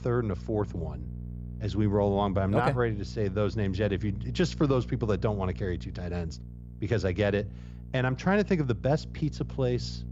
and a fourth one as we roll along, but I'm not okay. ready to say those names yet. If you just for those people that don't want to carry two tight ends, because I get it. And I'm trying to think of the best pizza place